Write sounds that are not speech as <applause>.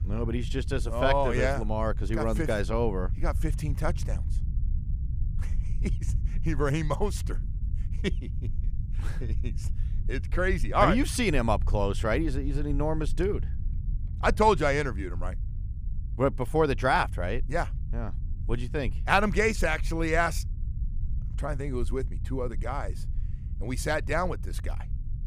no but he's just as effective oh, yeah. as lamar because he got runs 50, guys over he got 15 touchdowns <laughs> he's very he <rain> mostered <laughs> it's crazy All right. you've seen him up close right he's, a, he's an enormous dude i told you i interviewed him right but before the draft, right? Yeah. Yeah. What'd you think? Adam Gase actually asked I'm trying to think who was with me, two other guys. And we sat down with this guy.